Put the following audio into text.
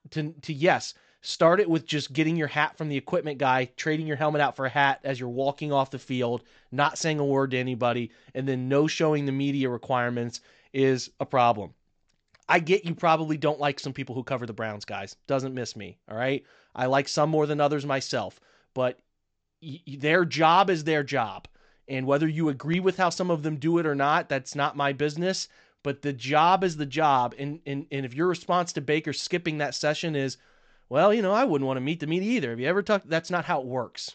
to to yes start it with just getting your hat from the equipment guy trading your helmet out for a hat as you're walking off the field not saying a word to anybody and then no showing the media requirements is a problem I get you, probably don't like some people who cover the Browns, guys. Doesn't miss me. All right. I like some more than others myself, but y- their job is their job. And whether you agree with how some of them do it or not, that's not my business. But the job is the job. And, and, and if your response to Baker skipping that session is, well, you know, I wouldn't want to meet the media either. Have you ever talked? That's not how it works.